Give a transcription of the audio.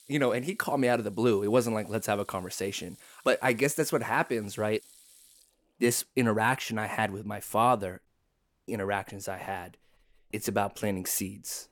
you know, and he called me out of the blue. It wasn't like, let's have a conversation. But I guess that's what happens, right? This interaction I had with my father interactions I had, it's about planting seeds.